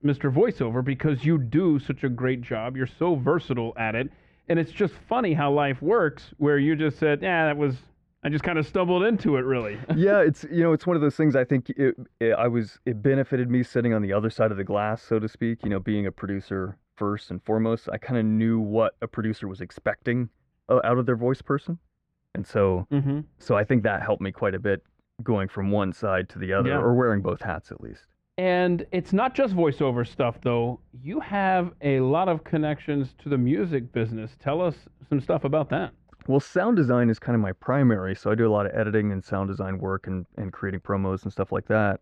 Mr. Voiceover because you do such a great job. You're so versatile at it, and it's just funny how life works, where you just said, "Yeah, that was." I just kind of stumbled into it really. Yeah, it's you know, it's one of those things I think it, it, I was it benefited me sitting on the other side of the glass so to speak, you know, being a producer first and foremost. I kind of knew what a producer was expecting out of their voice person. And so mm-hmm. so I think that helped me quite a bit going from one side to the other yeah. or wearing both hats at least. And it's not just voiceover stuff though. You have a lot of connections to the music business. Tell us some stuff about that. Well, sound design is kind of my primary, so I do a lot of editing and sound design work and, and creating promos and stuff like that.